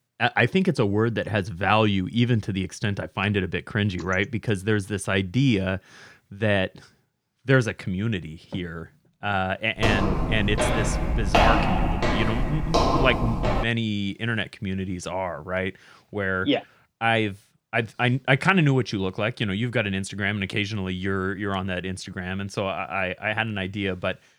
I think it's a word that has value, even to the extent I find it a bit cringy. Right, because there's this idea that there's a community here. Uh, and and it's this bizarre community, you know, m- m- like many internet communities are, right? Where yeah, I've, I've I I kind of knew what you look like, you know, you've got an Instagram, and occasionally you're you're on that Instagram, and so I I had an idea, but